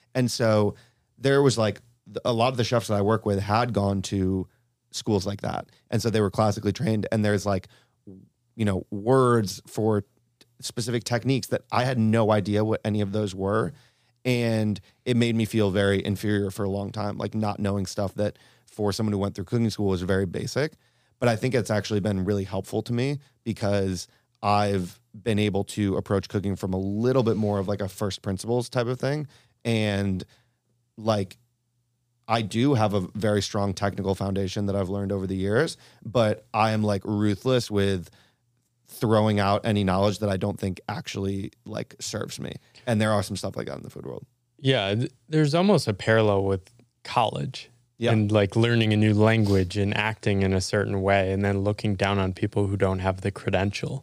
And so there was like a lot of the chefs that I work with had gone to schools like that. And so they were classically trained. And there's like, you know, words for specific techniques that I had no idea what any of those were. And it made me feel very inferior for a long time, like not knowing stuff that for someone who went through cooking school was very basic. But I think it's actually been really helpful to me because I've been able to approach cooking from a little bit more of like a first principles type of thing. And like I do have a very strong technical foundation that I've learned over the years, but I am like ruthless with throwing out any knowledge that i don't think actually like serves me and there are some stuff like that in the food world yeah th- there's almost a parallel with college yeah. and like learning a new language and acting in a certain way and then looking down on people who don't have the credential